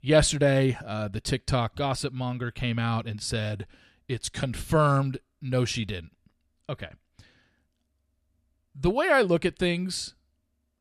Yesterday, uh, the TikTok gossip monger came out and said it's confirmed. No, she didn't. Okay. The way I look at things,